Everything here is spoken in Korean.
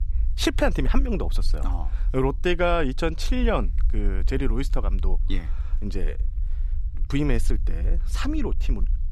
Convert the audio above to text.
실패한 팀이 한 명도 없었어요. 어. 롯데가 2007년 그 제리 로이스터 감독 예. 이제 부임했을 때 3위로 팀을